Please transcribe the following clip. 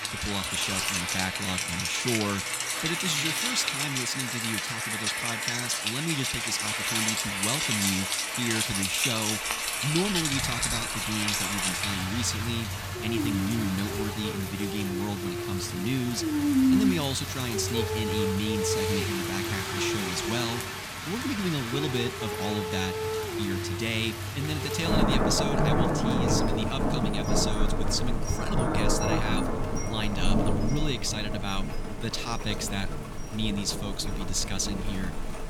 to pull off the shelf from your backlog, I'm sure. But if this is your first time listening to the Otaku Brothers podcast, let me just take this opportunity to welcome you here to the show. Normally, we talk about the games that we've been playing recently, anything new and noteworthy in the video game world when it comes to news. And then we also try and sneak in a main segment in the back half of the show as well. And we're gonna be doing a little bit of all of that here today. And then at the tail end of the episode, I will tease some of the upcoming episodes with some incredible guests that I have lined up. I'm really excited about the topics that me and these folks will be discussing here